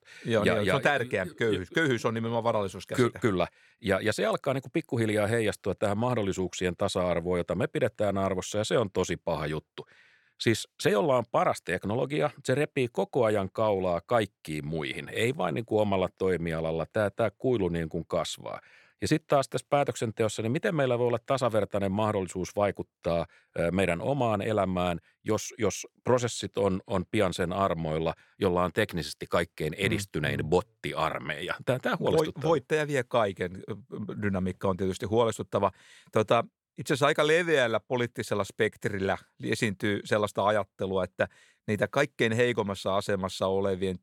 Joo, ja, niin, ja, se on tärkeä. Köyhyys on nimenomaan varallisuuskäsittely. Ky, kyllä, ja, ja se alkaa niin kuin pikkuhiljaa heijastua tähän mahdollisuuksien tasa-arvoon, jota me pidetään arvossa, ja se on tosi paha juttu. Siis se, jolla on paras teknologia, se repii koko ajan kaulaa kaikkiin muihin, ei vain niin kuin omalla toimialalla. Tämä tää kuilu niin kuin kasvaa. Ja sitten taas tässä päätöksenteossa, niin miten meillä voi olla tasavertainen mahdollisuus vaikuttaa meidän omaan elämään, jos, jos prosessit on, on pian sen armoilla, jolla on teknisesti kaikkein edistynein mm. bottiarmeija. Tämä, huolestuttaa. Vo, voittaja vie kaiken. Dynamiikka on tietysti huolestuttava. Tuota itse asiassa aika leveällä poliittisella spektrillä esiintyy sellaista ajattelua, että niitä kaikkein heikommassa asemassa olevien